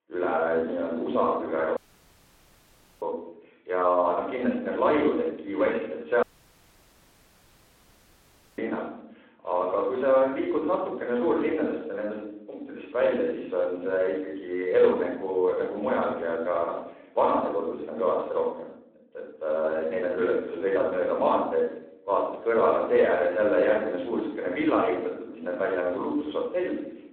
üle nii-öelda USA kui ka Euroopa kokku , ja noh , kindlasti need laiud ehk E-West , et seal turismilinnad  aga kui sa liigud natukene suurlinnadest või nendest punktidest välja , siis on see ikkagi elu nagu , nagu mujalgi , aga noh , vanadekodusid on kõvasti rohkem . et , et äh, neid on küll , et kui sa sõidad mööda maanteed , vaatad , kõrval on tee ääres jälle järgmine suur niisugune villa ehitatud , mis näeb välja nagu luksushotell